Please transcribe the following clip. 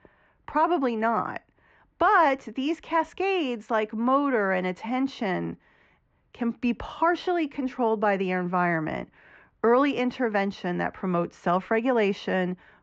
Probably not. But these cascades, like motor and attention, can be partially controlled by the environment. Early intervention that promotes self regulation,